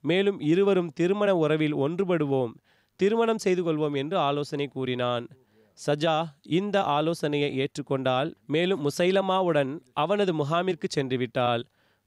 மேலும் இருவரும் திருமண உறவில் ஒன்றுபடுவோம் திருமணம் செய்து கொள்வோம் என்று ஆலோசனை கூறினான் சஜா இந்த ஆலோசனையை ஏற்றுக்கொண்டால் மேலும் முசைலமாவுடன் அவனது முகாமிற்கு சென்றுவிட்டாள்